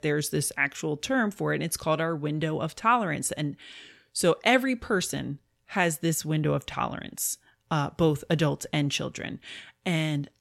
there's this actual term for it and it's called our window of tolerance. And so every person has this window of tolerance, uh, both adults and children. And